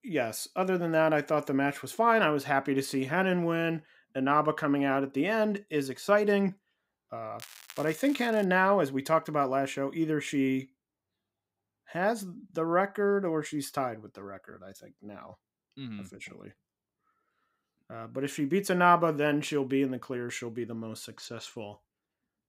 yes, other than that, I thought the match was fine. I was happy to see Hannon win. Anaba coming out at the end is exciting. Uh, but I think Hannon now, as we talked about last show, either she has the record or she's tied with the record, I think now mm-hmm. officially. Uh, but if she beats Anaba, then she'll be in the clear she'll be the most successful